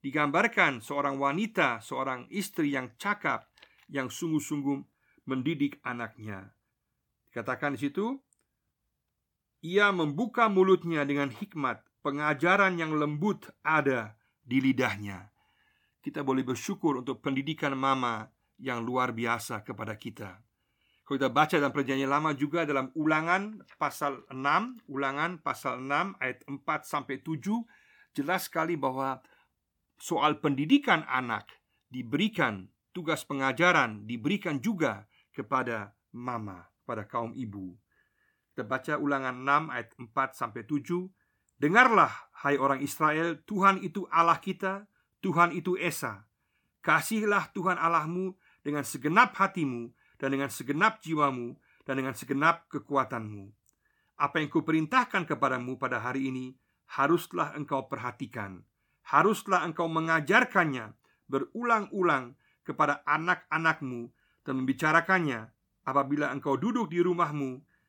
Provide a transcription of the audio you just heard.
digambarkan seorang wanita seorang istri yang cakap yang sungguh-sungguh mendidik anaknya dikatakan di situ ia membuka mulutnya dengan hikmat pengajaran yang lembut ada di lidahnya kita boleh bersyukur untuk pendidikan mama yang luar biasa kepada kita kalau kita baca dalam perjanjian lama juga dalam ulangan pasal 6 ulangan pasal 6 ayat 4 sampai 7 jelas sekali bahwa soal pendidikan anak diberikan tugas pengajaran diberikan juga kepada mama pada kaum ibu terbaca ulangan 6 ayat 4 sampai 7 dengarlah hai orang Israel Tuhan itu Allah kita Tuhan itu esa kasihilah Tuhan Allahmu dengan segenap hatimu dan dengan segenap jiwamu dan dengan segenap kekuatanmu apa yang kuperintahkan kepadamu pada hari ini haruslah engkau perhatikan Haruslah engkau mengajarkannya berulang-ulang kepada anak-anakmu dan membicarakannya apabila engkau duduk di rumahmu,